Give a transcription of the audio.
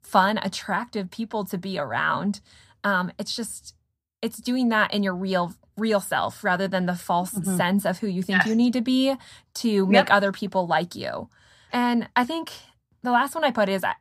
fun, attractive people to be around. Um, it's just it's doing that in your real real self rather than the false mm-hmm. sense of who you think yes. you need to be to yep. make other people like you. And I think the last one I put is